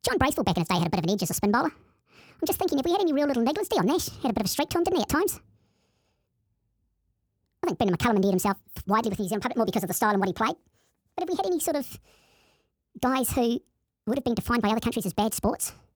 John Bracewell, back in his day, had a bit of an edge as a spin bowler. I'm just thinking—if we had any real little negligence, Dion Nash had a bit of a streak to him, didn't he, at times? I think Brendan McCullum endeared himself. Widely with the New Zealand public, more because of the style and what he played. But have we had any sort of guys who would have been defined by other countries as bad sports,